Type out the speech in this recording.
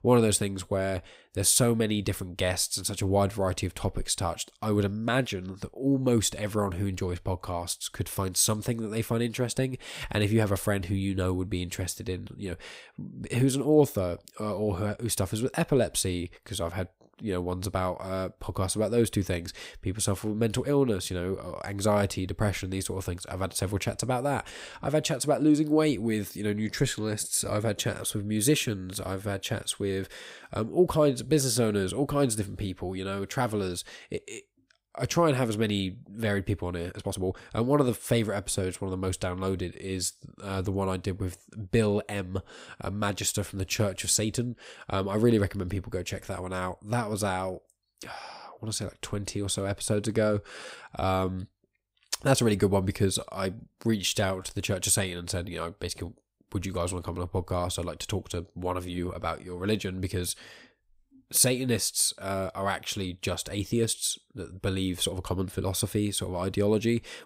one of those things where there's so many different guests and such a wide variety of topics touched. I would imagine that almost everyone who enjoys podcasts could find something that they find interesting. And if you have a friend who you know would be interested in, you know, who's an author or who stuff is with epilepsy, because I've had. You know, one's about uh, podcasts about those two things. People suffer from mental illness, you know, anxiety, depression, these sort of things. I've had several chats about that. I've had chats about losing weight with, you know, nutritionalists. I've had chats with musicians. I've had chats with um, all kinds of business owners, all kinds of different people, you know, travelers. It, it, i try and have as many varied people on it as possible and one of the favorite episodes one of the most downloaded is uh, the one i did with bill m a magister from the church of satan um, i really recommend people go check that one out that was out i want to say like 20 or so episodes ago um, that's a really good one because i reached out to the church of satan and said you know basically would you guys want to come on a podcast i'd like to talk to one of you about your religion because satanists uh, are actually just atheists that believe sort of a common philosophy sort of ideology